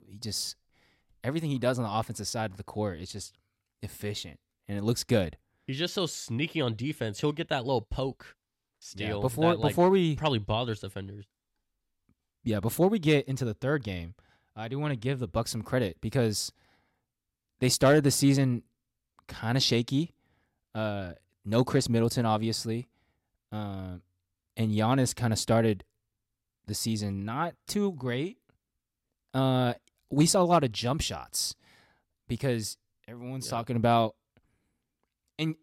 he just everything he does on the offensive side of the court is just efficient and it looks good. He's just so sneaky on defense. He'll get that little poke steal yeah, before that, like, before we probably bothers defenders. Yeah, before we get into the third game, I do want to give the Bucks some credit because they started the season kind of shaky. Uh, no Chris Middleton, obviously, uh, and Giannis kind of started the season not too great. Uh, we saw a lot of jump shots because everyone's yeah. talking about, and